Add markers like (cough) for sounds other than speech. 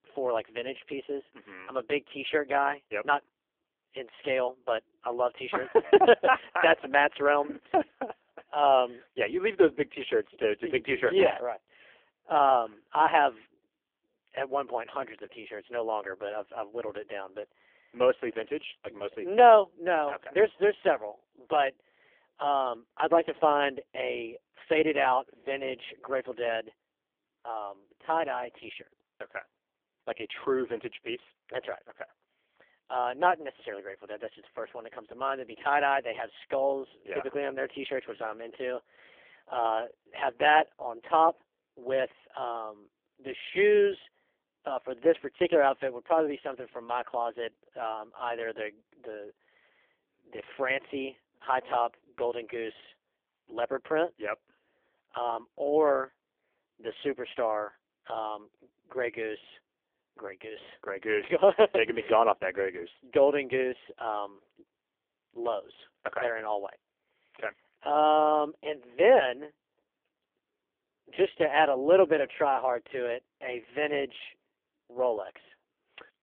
for like vintage pieces. Mm-hmm. I'm a big T-shirt guy. Yep. Not in scale, but I love T-shirts. (laughs) (laughs) That's Matt's realm. (laughs) Um, yeah, you leave those big t-shirts to, to big t-shirt. Yeah, Matt. right. Um, I have at one point hundreds of t-shirts no longer, but I've, I've whittled it down, but mostly vintage, like mostly. No, no, okay. there's, there's several, but, um, I'd like to find a faded out vintage Grateful Dead, um, tie dye t-shirt. Okay. Like a true vintage piece. That's right. Okay. Uh, not necessarily Grateful Dead. That's just the first one that comes to mind. They'd be tie-dye. They have skulls yeah. typically on their t-shirts, which mm-hmm. I'm into. Uh, have that on top with um, the shoes. Uh, for this particular outfit, would probably be something from my closet. Um, either the the the Francie high-top Golden Goose leopard print. Yep. Um, or the Superstar um, gray goose. Gray goose gray goose (laughs) they can be gone off that gray goose golden goose um low's okay they're in all white okay um and then just to add a little bit of try hard to it a vintage Rolex